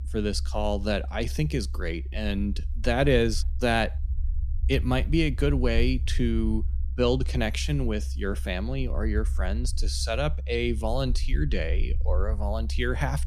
for this call that i think is great and that is that it might be a good way to Build connection with your family or your friends to set up a volunteer day or a volunteer half